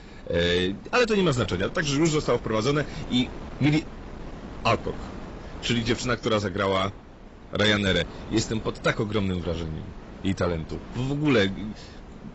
yy, ale to nie ma znaczenia. Także już zostało wprowadzone i Mili Alcock, czyli dziewczyna, która zagrała Rayanere, Jestem pod tak ogromnym wrażeniem jej talentu. W ogóle